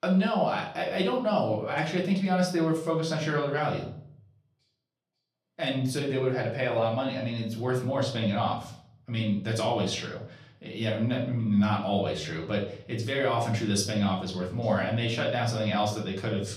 Uh, no, I, I, I don't know. Actually, I think, to be honest, they were focused on shareholder value. And so they would have had to pay a lot of money. I mean, it's worth more spinning it off. I mean, that's always true. Yeah, I mean, not always true, but it's very often true that spinning off is worth more. And they shut down something else that they could have